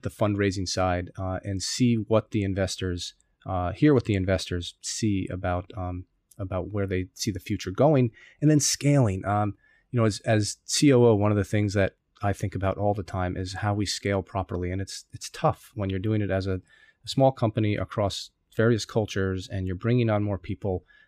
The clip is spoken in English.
the fundraising side uh, and see what the investors uh, hear, what the investors see about. Um, about where they see the future going, and then scaling. Um, you know, as as COO, one of the things that I think about all the time is how we scale properly, and it's it's tough when you're doing it as a, a small company across various cultures, and you're bringing on more people.